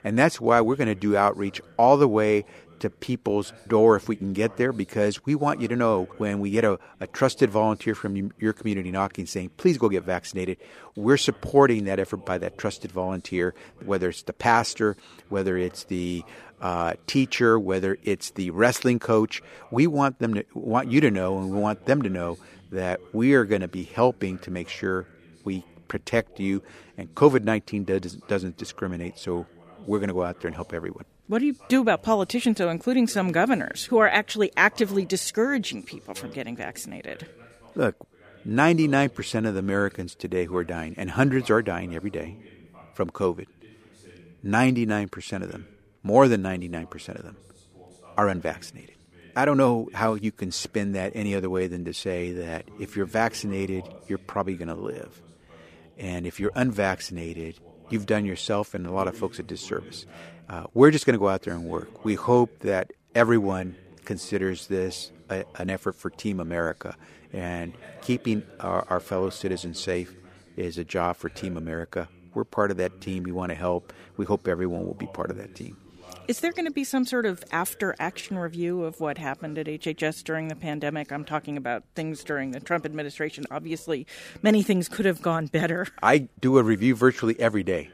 And that's why we're going to do outreach all the way to people's door if we can get there. Because we want you to know when we get a, a trusted volunteer from your community knocking, saying, "Please go get vaccinated." We're supporting that effort by that trusted volunteer, whether it's the pastor, whether it's the uh, teacher, whether it's the wrestling coach. We want them to want you to know, and we want them to know that we are going to be helping to make sure we. Protect you and COVID 19 does, doesn't discriminate, so we're going to go out there and help everyone. What do you do about politicians, though, including some governors who are actually actively discouraging people from getting vaccinated? Look, 99% of the Americans today who are dying, and hundreds are dying every day from COVID, 99% of them, more than 99% of them, are unvaccinated. I don't know how you can spin that any other way than to say that if you're vaccinated, you're probably going to live. And if you're unvaccinated, you've done yourself and a lot of folks a disservice. Uh, we're just going to go out there and work. We hope that everyone considers this a, an effort for Team America. And keeping our, our fellow citizens safe is a job for Team America. We're part of that team. We want to help. We hope everyone will be part of that team. Is there going to be some sort of after-action review of what happened at HHS during the pandemic? I'm talking about things during the Trump administration. Obviously, many things could have gone better. I do a review virtually every day.